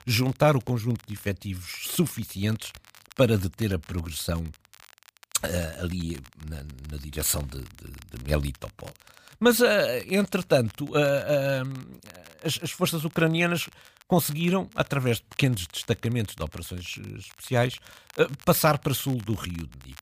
juntar o conjunto de efetivos suficientes para deter a progressão uh, ali na, na direção de, de, de Melitopol. Mas, entretanto, as forças ucranianas conseguiram, através de pequenos destacamentos de operações especiais, passar para sul do rio de